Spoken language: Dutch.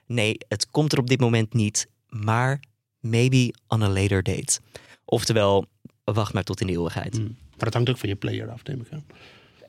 Nee, het komt er op dit moment niet. Maar maybe on a later date. Oftewel, wacht maar tot in de eeuwigheid. Hmm. Maar dat hangt ook van je player af, denk ik hè?